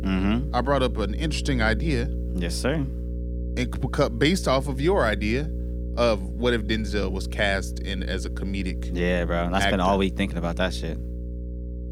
mm-hmm. I brought up an interesting idea. Yes, sir. And based off of your idea of what if Denzel was cast in as a comedic. Yeah, bro. And I spent all week thinking about that shit.